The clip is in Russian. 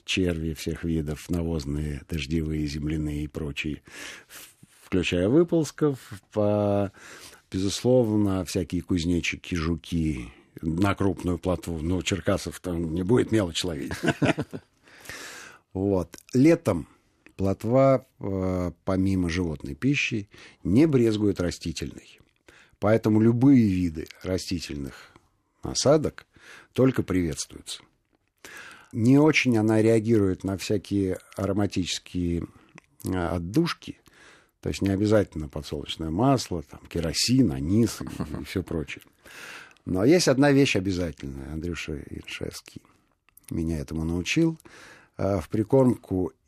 черви всех видов, навозные, дождевые, земляные и прочие. Включая выползков, безусловно, всякие кузнечики, жуки на крупную плотву. Но черкасов там не будет мелочь. ловить. Летом плотва, помимо животной пищи, не брезгует растительной. Поэтому любые виды растительных осадок только приветствуются. Не очень она реагирует на всякие ароматические отдушки. То есть, не обязательно подсолнечное масло, там, керосин, анис и, и все прочее. Но есть одна вещь обязательная, Андрюша Иншевский меня этому научил. В прикормку